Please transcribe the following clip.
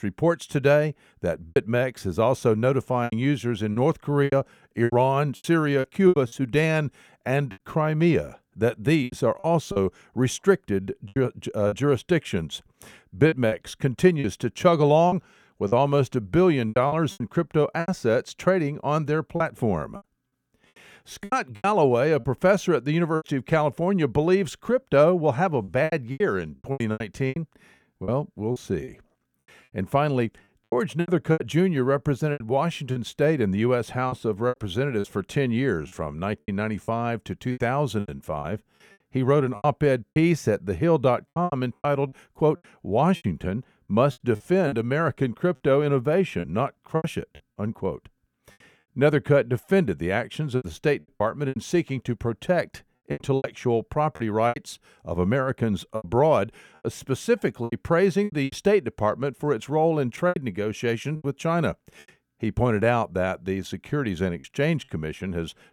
reports today that BitMEX is also notifying users in North Korea, Iran, Syria, Cuba, Sudan, and Crimea that these are also restricted ju- uh, jurisdictions. BitMEX continues to chug along with almost a billion dollars in crypto assets trading on their platform. Scott Galloway, a professor at the University of California, believes crypto will have a bad year in 2019 well we'll see. and finally george nethercutt jr represented washington state in the us house of representatives for ten years from nineteen ninety five to two thousand and five he wrote an op-ed piece at thehill.com entitled quote washington must defend american crypto innovation not crush it unquote nethercutt defended the actions of the state department in seeking to protect intellectual property rights of Americans abroad, specifically praising the State Department for its role in trade negotiations with China. He pointed out that the Securities and Exchange Commission has